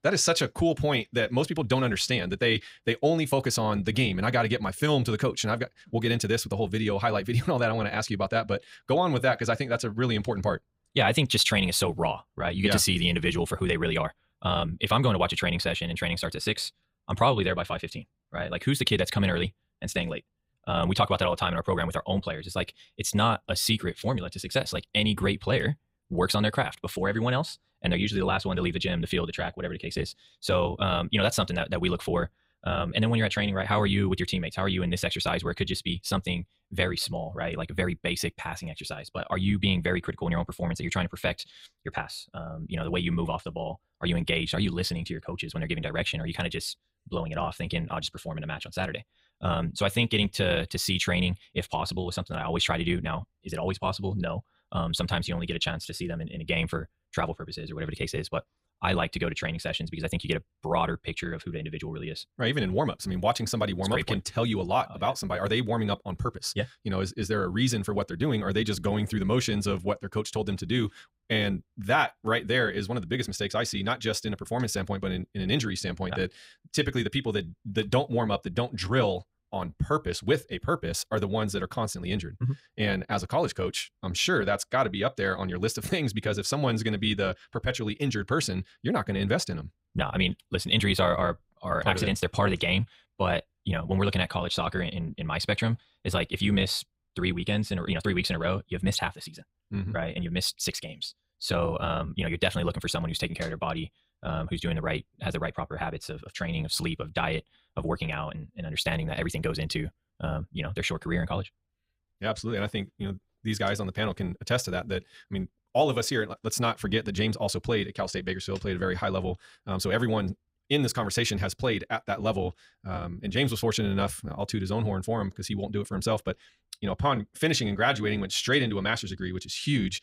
that is such a cool point that most people don't understand that they they only focus on the game and I got to get my film to the coach and I've got we'll get into this with the whole video highlight video and all that. I want to ask you about that but go on with that cuz I think that's a really important part. Yeah, I think just training is so raw, right? You get yeah. to see the individual for who they really are. Um, if I'm going to watch a training session and training starts at six, I'm probably there by five fifteen, right? Like who's the kid that's coming early and staying late? Um, we talk about that all the time in our program with our own players. It's like it's not a secret formula to success. Like any great player works on their craft before everyone else, and they're usually the last one to leave the gym, the field, the track, whatever the case is. So, um, you know, that's something that that we look for. Um, and then when you're at training, right? How are you with your teammates? How are you in this exercise, where it could just be something very small, right? Like a very basic passing exercise. But are you being very critical in your own performance that you're trying to perfect your pass? Um, you know, the way you move off the ball. Are you engaged? Are you listening to your coaches when they're giving direction? Or are you kind of just blowing it off, thinking I'll just perform in a match on Saturday? um so i think getting to to see training if possible is something that i always try to do now is it always possible no um sometimes you only get a chance to see them in, in a game for travel purposes or whatever the case is but i like to go to training sessions because i think you get a broader picture of who the individual really is. Right. Even in warm-ups. I mean, watching somebody warm That's up can tell you a lot oh, about yeah. somebody. Are they warming up on purpose? Yeah. You know, is is there a reason for what they're doing? Or are they just going through the motions of what their coach told them to do? And that right there is one of the biggest mistakes I see, not just in a performance standpoint, but in, in an injury standpoint, right. that typically the people that that don't warm up, that don't drill on purpose, with a purpose, are the ones that are constantly injured. Mm-hmm. And as a college coach, I'm sure that's got to be up there on your list of things because if someone's going to be the perpetually injured person, you're not going to invest in them. No, I mean, listen, injuries are are, are accidents. They're part of the game. But you know, when we're looking at college soccer in in my spectrum, is like if you miss three weekends, in a, you know, three weeks in a row, you have missed half the season, mm-hmm. right? And you've missed six games. So, um, you know, you're definitely looking for someone who's taking care of their body, um, who's doing the right, has the right proper habits of, of training, of sleep, of diet, of working out and, and understanding that everything goes into, um, you know, their short career in college. Yeah, absolutely. And I think, you know, these guys on the panel can attest to that, that, I mean, all of us here let's not forget that james also played at cal state bakersfield played at a very high level um, so everyone in this conversation has played at that level Um, and james was fortunate enough i'll toot his own horn for him because he won't do it for himself but you know upon finishing and graduating went straight into a master's degree which is huge